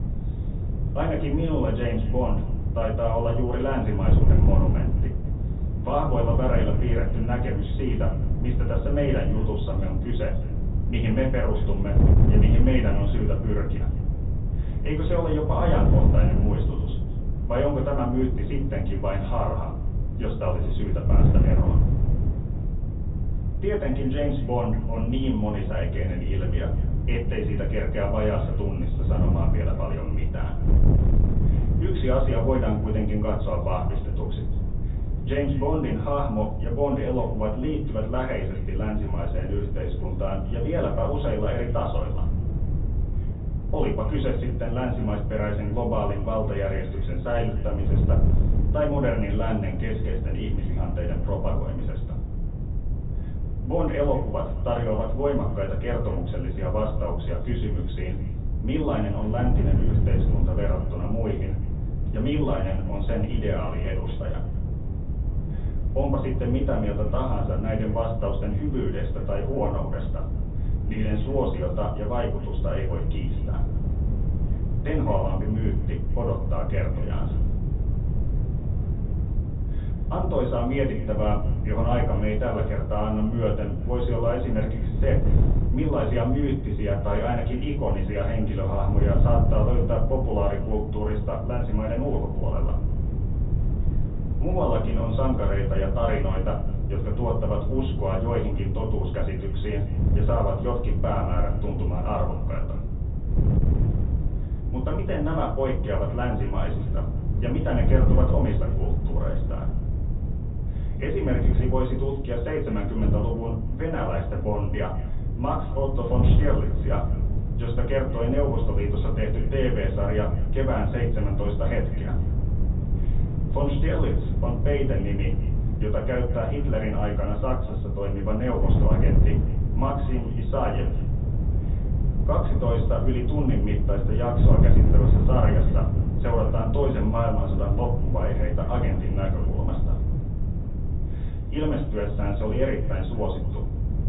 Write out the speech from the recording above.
Ainakin minulle James Bond taitaa olla juuri länsimaisuuden monumentti. Vahvoilla väreillä piirretty näkemys siitä, mistä tässä meidän jutussamme on kyse, mihin me perustumme ja mihin meidän on syytä pyrkiä. Eikö se ole jopa ajankohtainen muistutus? Vai onko tämä myytti sittenkin vain harha, josta olisi syytä päästä eroon? Tietenkin James Bond on niin monisäikeinen ilmiö, ettei siitä kerkeä vajaassa tunnissa sanomaan vielä paljon mitään. Yksi asia voidaan kuitenkin katsoa vahvistetuksi. James Bondin hahmo ja Bond-elokuvat liittyvät läheisesti länsimaiseen yhteiskuntaan ja vieläpä useilla eri tasoilla. Olipa kyse sitten länsimaisperäisen globaalin valtajärjestyksen säilyttämisestä tai modernin lännen keskeisten ihmisihanteiden propagoimisesta. Bond elokuvat tarjoavat voimakkaita kertomuksellisia vastauksia kysymyksiin, millainen on läntinen yhteiskunta verrattuna muihin ja millainen on sen ideaali edustaja. Onpa sitten mitä mieltä tahansa näiden vastausten hyvyydestä tai huonoudesta, niiden suosiota ja vaikutusta ei voi kiistää. Tenhoavampi myytti odottaa kertojaansa. Antoisaa mietittävää johon aikamme ei tällä kertaa anna myöten, voisi olla esimerkiksi se, millaisia myyttisiä tai ainakin ikonisia henkilöhahmoja saattaa löytää populaarikulttuurista länsimaiden ulkopuolella. Muuallakin on sankareita ja tarinoita, jotka tuottavat uskoa joihinkin totuuskäsityksiin ja saavat jotkin päämäärät tuntumaan arvokkailta. Mutta miten nämä poikkeavat länsimaisista ja mitä ne kertovat omista kulttuureistaan? Esimerkiksi voisi tutkia 70-luvun venäläistä bondia, Max Otto von Stirlitzia, josta kertoi Neuvostoliitossa tehty TV-sarja kevään 17 hetkeä. Von Stirlitz on peiten nimi, jota käyttää Hitlerin aikana Saksassa toimiva neuvostoagentti Maxim Isajev. 12 yli tunnin mittaista jaksoa käsittävässä sarjassa seurataan toisen maailmansodan loppuvaiheita agentin näkökulmasta. Ilmestyessään se oli erittäin suosittu,